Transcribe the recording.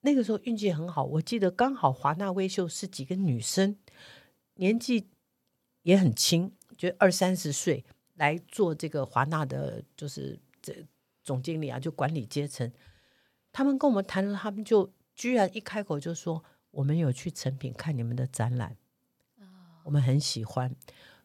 那个时候运气很好，我记得刚好华纳维修是几个女生，年纪也很轻，就二三十岁来做这个华纳的，就是这总经理啊，就管理阶层，他们跟我们谈的时候，他们就居然一开口就说。我们有去成品看你们的展览，哦、我们很喜欢